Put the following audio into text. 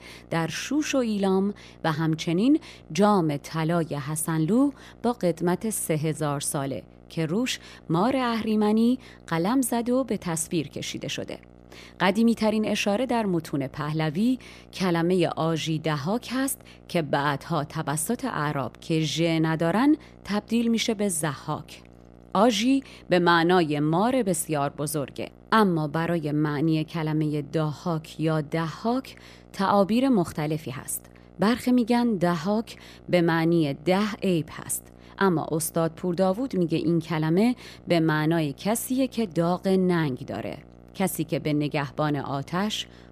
در شوش و ایلام و همچنین جام طلای حسنلو با قدمت 3000 ساله که روش مار اهریمنی قلم زد و به تصویر کشیده شده قدیمی ترین اشاره در متون پهلوی کلمه آجی دهاک ده هست که بعدها توسط عرب که ژ ندارن تبدیل میشه به زهاک. آجی به معنای مار بسیار بزرگه اما برای معنی کلمه دهاک ده یا دهاک ده تعابیر مختلفی هست. برخی میگن دهاک ده به معنی ده عیب هست. اما استاد پور داوود میگه این کلمه به معنای کسیه که داغ ننگ داره کسی که به نگهبان آتش،